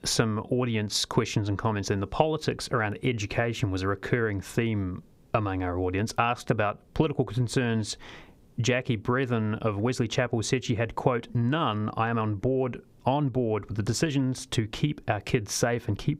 some audience questions and comments. And the politics around education was a recurring theme among our audience. Asked about political concerns, Jackie Brethen of Wesley Chapel said she had, quote, none. I am on board on board with the decisions to keep our kids safe and keep